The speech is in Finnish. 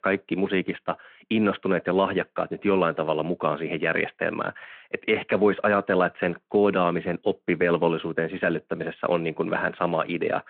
kaikki musiikista innostuneet ja lahjakkaat nyt jollain tavalla mukaan siihen järjestelmään. Et ehkä voisi ajatella, että sen koodaamisen oppivelvollisuuteen sisällyttämisessä on niin kuin vähän sama idea.